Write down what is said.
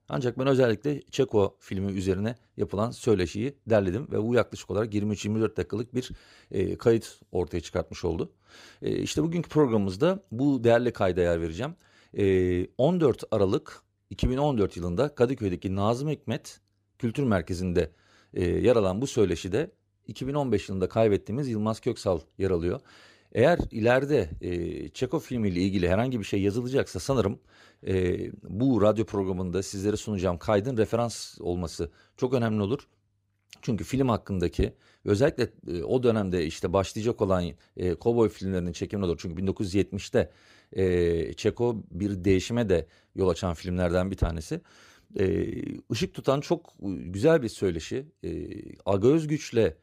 Ancak ben özellikle Çeko filmi üzerine yapılan söyleşiyi derledim ve bu yaklaşık olarak 23-24 dakikalık bir kayıt ortaya çıkartmış oldu. İşte bugünkü programımızda bu değerli kayda yer vereceğim. 14 Aralık 2014 yılında Kadıköy'deki Nazım Hikmet Kültür Merkezi'nde yer alan bu söyleşide 2015 yılında kaybettiğimiz Yılmaz Köksal yer alıyor. Eğer ileride e, Çeko filmiyle ilgili herhangi bir şey yazılacaksa sanırım e, bu radyo programında sizlere sunacağım kaydın referans olması çok önemli olur. Çünkü film hakkındaki özellikle e, o dönemde işte başlayacak olan kovboy e, filmlerinin çekimleri olur. Çünkü 1970'de e, Çeko bir değişime de yol açan filmlerden bir tanesi. E, Işık tutan çok güzel bir söyleşi. E, Aga Özgüç ile